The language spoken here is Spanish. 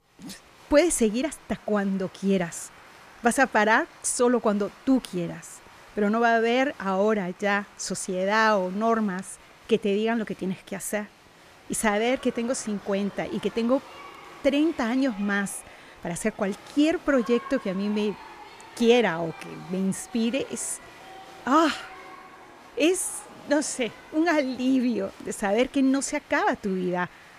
puedes seguir hasta cuando quieras. Vas a parar solo cuando tú quieras. Pero no va a haber ahora ya sociedad o normas que te digan lo que tienes que hacer y saber que tengo 50 y que tengo 30 años más para hacer cualquier proyecto que a mí me quiera o que me inspire es ah oh, es no sé, un alivio de saber que no se acaba tu vida